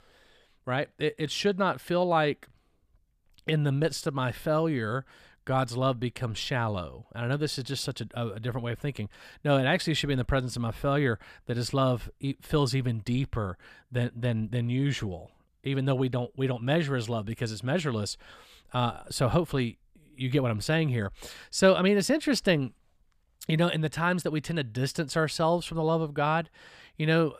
right? It, it should not feel like in the midst of my failure. God's love becomes shallow and I know this is just such a, a different way of thinking no it actually should be in the presence of my failure that his love fills even deeper than than than usual even though we don't we don't measure his love because it's measureless uh, so hopefully you get what I'm saying here so I mean it's interesting you know in the times that we tend to distance ourselves from the love of God you know